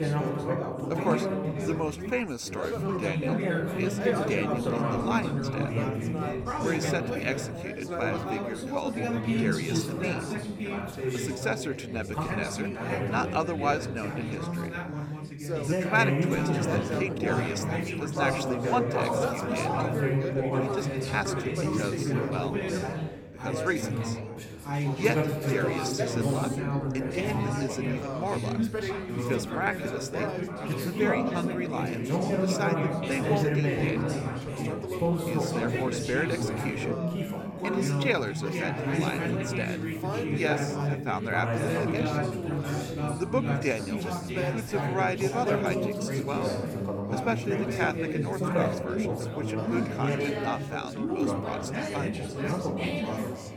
of course the most famous story from daniel is daniel in the lion's den where he's set to be executed by a figure called darius the mede a successor to nebuchadnezzar not otherwise known to history the dramatic twist is that king darius doesn't actually want to execute Daniel, he just has to because, well, because reasons. Yet Darius is in luck, and Daniel is in even more luck, because miraculously, the very hungry lions decide that they won't eat Daniel. He is therefore spared execution, and his jailers are fed to the lions instead, who, yes, have found their appetite again. The Book of Daniel includes a variety of other hijinks as well. Especially the Catholic and Orthodox versions, which include content not found in most Protestant Bibles.